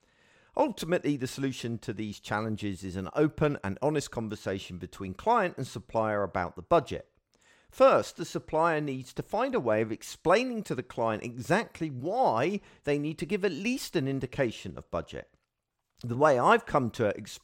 Ultimately, the solution to these challenges is an open and honest conversation between client and supplier about the budget. First, the supplier needs to find a way of explaining to the client exactly why they need to give at least an indication of budget the way i've come to